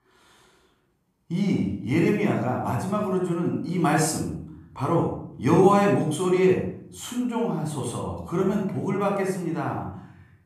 이 예레미야가 마지막으로 주는 이 말씀, 바로 여호와의 목소리에 순종하소서. 그러면 복을 받겠습니다.